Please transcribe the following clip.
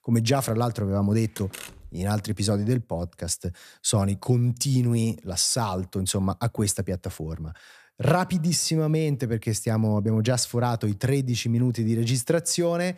come già, fra l'altro, avevamo detto in altri episodi del podcast, Sony continui l'assalto insomma, a questa piattaforma rapidissimamente. Perché stiamo, abbiamo già sforato i 13 minuti di registrazione.